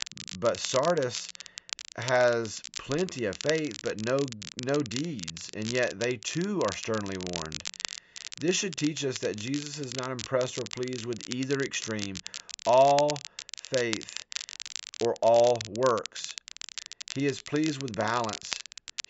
But Sardis has plenty of faith, but no, no deeds, and yet they too are sternly warned. This should teach us that Jesus is not impressed or pleased with either extreme, all faith or all works. He is pleased with balance.